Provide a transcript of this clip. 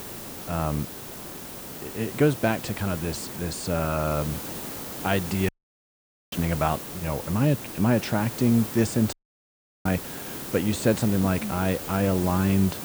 it goes back to kind of this this. Um, idea questioning about you know am i am i attracting this into i but you said something like mm. i i aligned